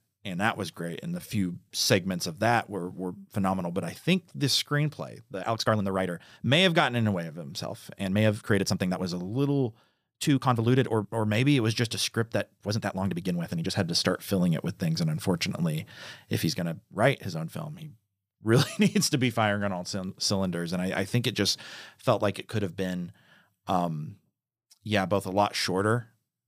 and that was great. And the few segments of that were, were phenomenal. But I think this screenplay, the Alex Garland, the writer, may have gotten in the way of himself and may have created something that was a little too convoluted, or or maybe it was just a script that wasn't that long to begin with. And he just had to start filling it with things. And unfortunately, if he's gonna write his own film, he really needs to be firing on all c- cylinders. And I, I think it just felt like it could have been um, yeah both a lot shorter